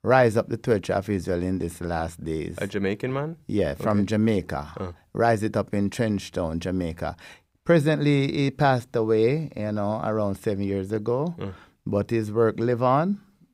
rise up the church of Israel in these last days. A Jamaican man, yeah, okay. from Jamaica, oh. rise it up in town Jamaica. Presently, he passed away, you know, around seven years ago. Oh. But his work live on